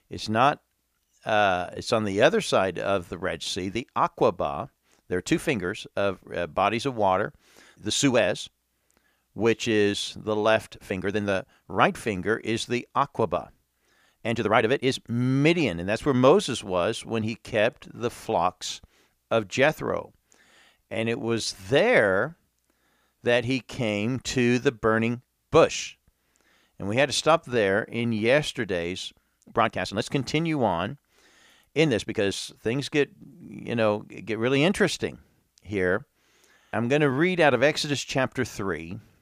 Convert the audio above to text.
it's not uh, it's on the other side of the red sea the aquaba there are two fingers of uh, bodies of water the suez which is the left finger then the right finger is the aquaba and to the right of it is midian and that's where moses was when he kept the flocks of jethro and it was there that he came to the burning bush and we had to stop there in yesterday's broadcast and let's continue on in this because things get you know get really interesting here i'm going to read out of exodus chapter 3